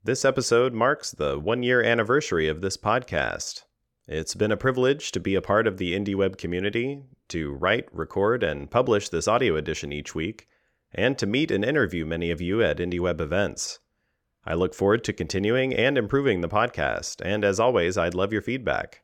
This episode marks the one year anniversary of this podcast. It's been a privilege to be a part of the IndieWeb community, to write, record, and publish this audio edition each week, and to meet and interview many of you at IndieWeb events. I look forward to continuing and improving the podcast, and as always, I'd love your feedback.